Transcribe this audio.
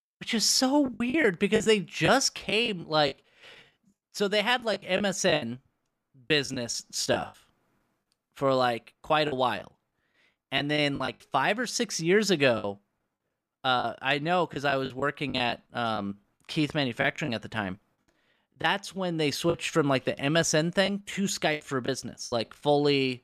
Which is so weird because they just came like so they had like MSN business stuff for like quite a while. And then like five or six years ago, uh I know because I was working at um Keith Manufacturing at the time. That's when they switched from like the MSN thing to Skype for business, like fully